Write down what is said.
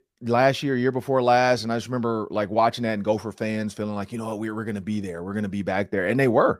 last year, year before last. And I just remember like watching that and go for fans feeling like, you know what? We are going to be there. We're going to be back there. And they were